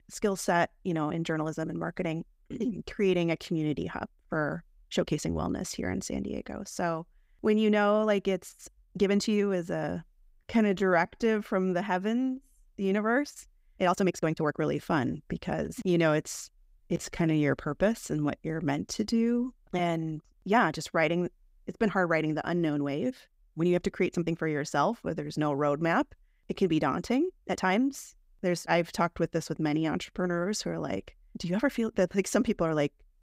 skill set, you know, in journalism and marketing, creating a community hub for showcasing wellness here in San Diego. So when you know, like it's given to you as a kind of directive from the heavens, the universe, it also makes going to work really fun because you know it's it's kind of your purpose and what you're meant to do and yeah just writing it's been hard writing the unknown wave when you have to create something for yourself where there's no roadmap it can be daunting at times there's i've talked with this with many entrepreneurs who are like do you ever feel that like some people are like